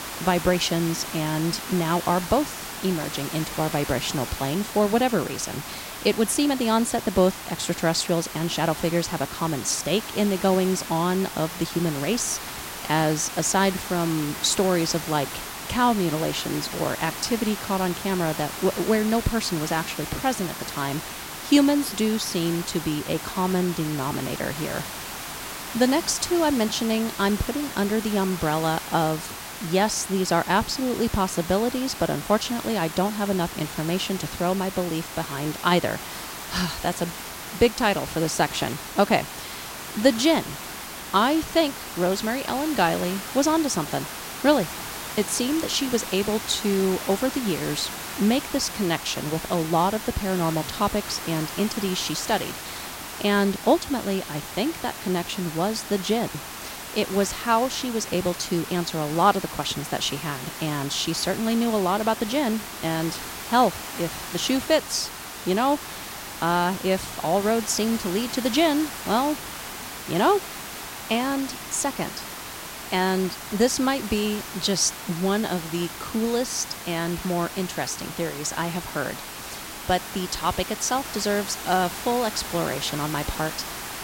vibrations and now are both emerging into our vibrational plane for whatever reason. It would seem at the onset that both extraterrestrials and shadow figures have a common stake in the goings on of the human race. As aside from stories of like cow mutilations or activity caught on camera that w- where no person was actually present at the time, humans do seem to be a common denominator here. The next two I'm mentioning, I'm putting under the umbrella of yes, these are absolutely possibilities, but unfortunately, I don't have enough information to throw my belief behind either. That's a big title for this section. Okay, the djinn. I think Rosemary Ellen Guiley was onto something. Really. It seemed that she was able to, over the years, make this connection with a lot of the paranormal topics and entities she studied. And ultimately, I think that connection was the gin. It was how she was able to answer a lot of the questions that she had. And she certainly knew a lot about the gin. And hell, if the shoe fits, you know, uh, if all roads seem to lead to the gin, well, you know. And second, and this might be just one of the coolest and more interesting theories I have heard, but the topic itself deserves a full exploration on my part.